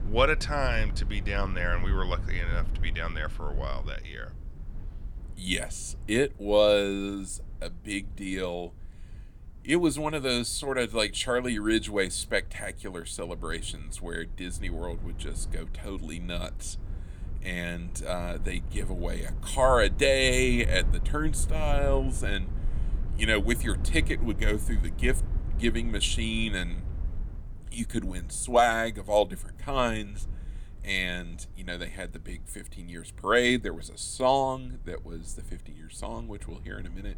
what a time to be down there and we were lucky enough to be down there for a while that year yes it was a big deal it was one of those sort of like Charlie Ridgway spectacular celebrations where Disney World would just go totally nuts and uh, they'd give away a car a day at the turnstiles and, you know, with your ticket would go through the gift giving machine and you could win swag of all different kinds. And, you know, they had the big 15 years parade. There was a song that was the 15 year song, which we'll hear in a